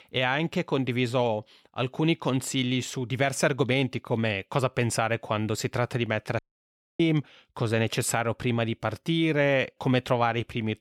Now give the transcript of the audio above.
e ha anche condiviso alcuni consigli su diversi argomenti come cosa pensare quando si tratta di mettere assieme team cosa è necessario prima di partire come trovare i primi